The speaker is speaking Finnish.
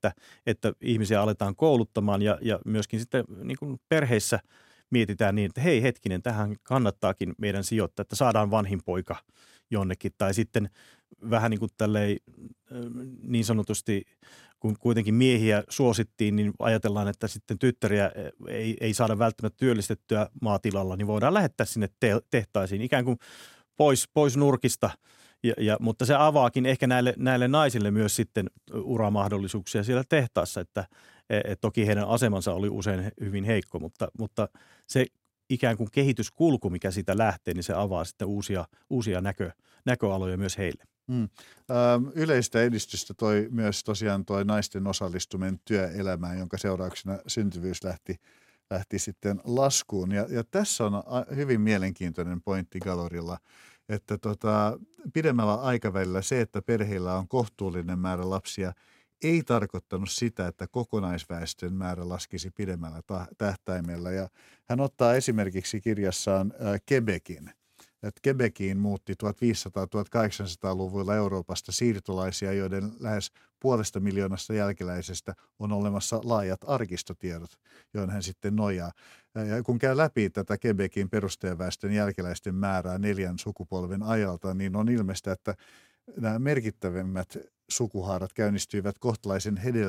että ihmisiä aletaan kouluttamaan ja, ja myöskin sitten niin kuin perheissä mietitään niin, että hei hetkinen, tähän kannattaakin meidän sijoittaa, että saadaan vanhin poika jonnekin. Tai sitten vähän niin kuin tällei, niin sanotusti, kun kuitenkin miehiä suosittiin, niin ajatellaan, että sitten tyttöriä ei, ei saada välttämättä työllistettyä maatilalla, niin voidaan lähettää sinne tehtaisiin ikään kuin pois, pois nurkista ja, ja, mutta se avaakin ehkä näille, näille naisille myös sitten uramahdollisuuksia siellä tehtaassa, että, että toki heidän asemansa oli usein hyvin heikko, mutta, mutta se ikään kuin kehityskulku, mikä siitä lähtee, niin se avaa sitten uusia, uusia näkö, näköaloja myös heille. Hmm. Yleistä edistystä toi myös tosiaan toi naisten osallistuminen työelämään, jonka seurauksena syntyvyys lähti, lähti sitten laskuun. Ja, ja tässä on hyvin mielenkiintoinen pointti Galorilla että tota, pidemmällä aikavälillä se, että perheillä on kohtuullinen määrä lapsia, ei tarkoittanut sitä, että kokonaisväestön määrä laskisi pidemmällä tähtäimellä. Ja hän ottaa esimerkiksi kirjassaan kebekin. Että Kebekiin muutti 1500-1800-luvulla Euroopasta siirtolaisia, joiden lähes puolesta miljoonasta jälkeläisestä on olemassa laajat arkistotiedot, joihin hän sitten nojaa. Ja kun käy läpi tätä Quebecin perusteenväestön jälkeläisten määrää neljän sukupolven ajalta, niin on ilmeistä, että nämä merkittävimmät sukuhaarat käynnistyivät kohtalaisen